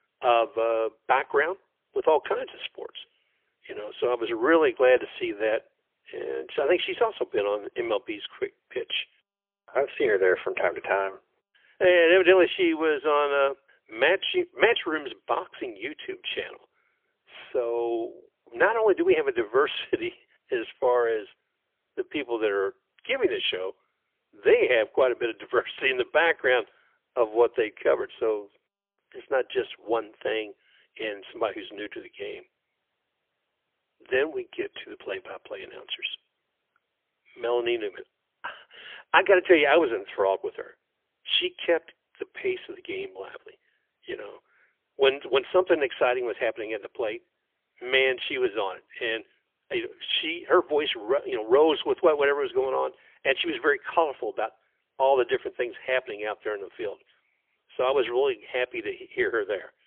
of uh, background with all kinds of sports, you know. So I was really glad to see that, and I think she's also been on MLB's Quick Pitch. I've seen her there from time to time, and evidently she was on uh Match Room's boxing YouTube channel. So, not only do we have a diversity as far as the people that are giving the show, they have quite a bit of diversity in the background of what they covered. So, it's not just one thing and somebody who's new to the game. Then we get to the play by play announcers. Melanie Newman. I got to tell you, I was enthralled with her. She kept the pace of the game lively. You know, when when something exciting was happening at the plate, man, she was on it, and she her voice you know rose with what whatever was going on, and she was very colorful about all the different things happening out there in the field. So I was really happy to hear her there.